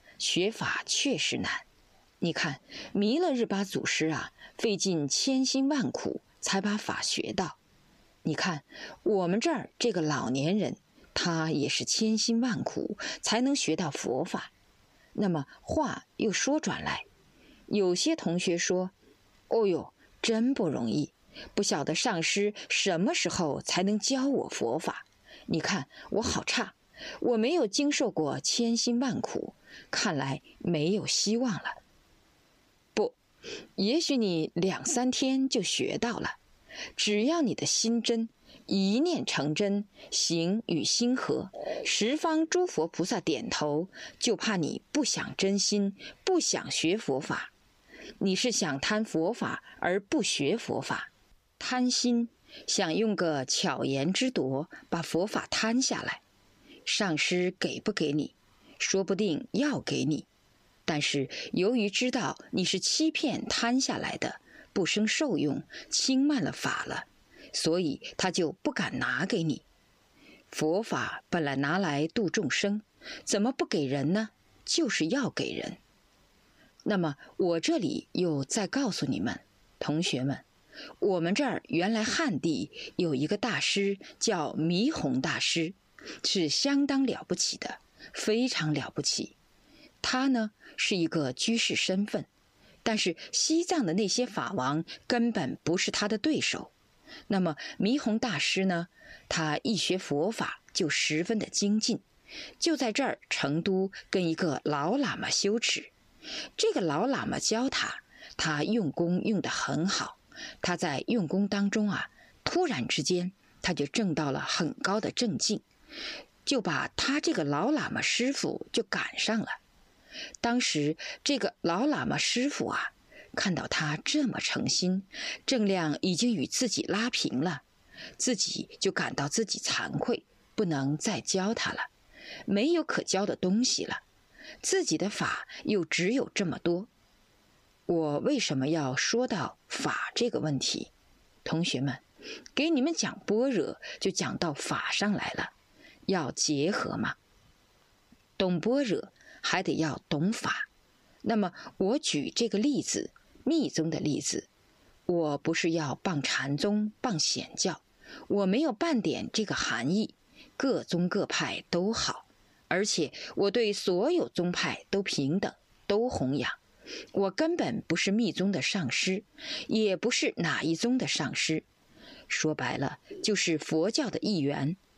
学法确实难。你看，弥勒日巴祖师啊，费尽千辛万苦才把法学到；你看，我们这儿这个老年人，他也是千辛万苦才能学到佛法。那么话又说转来，有些同学说：“哦呦，真不容易。”不晓得上师什么时候才能教我佛法？你看我好差，我没有经受过千辛万苦，看来没有希望了。不，也许你两三天就学到了，只要你的心真，一念成真，行与心合，十方诸佛菩萨点头。就怕你不想真心，不想学佛法。你是想贪佛法而不学佛法。贪心想用个巧言之夺把佛法贪下来，上师给不给你？说不定要给你，但是由于知道你是欺骗贪下来的，不生受用，轻慢了法了，所以他就不敢拿给你。佛法本来拿来度众生，怎么不给人呢？就是要给人。那么我这里又再告诉你们，同学们。我们这儿原来汉地有一个大师叫弥宏大师，是相当了不起的，非常了不起。他呢是一个居士身份，但是西藏的那些法王根本不是他的对手。那么弥宏大师呢，他一学佛法就十分的精进。就在这儿成都跟一个老喇嘛修持，这个老喇嘛教他，他用功用的很好。他在用功当中啊，突然之间他就挣到了很高的正境，就把他这个老喇嘛师傅就赶上了。当时这个老喇嘛师傅啊，看到他这么诚心，正量已经与自己拉平了，自己就感到自己惭愧，不能再教他了，没有可教的东西了，自己的法又只有这么多。我为什么要说到？法这个问题，同学们，给你们讲般若，就讲到法上来了，要结合嘛。懂般若还得要懂法。那么我举这个例子，密宗的例子，我不是要傍禅宗、傍显教，我没有半点这个含义。各宗各派都好，而且我对所有宗派都平等，都弘扬。我根本不是密宗的上师。也不是哪一宗的上师，说白了就是佛教的一员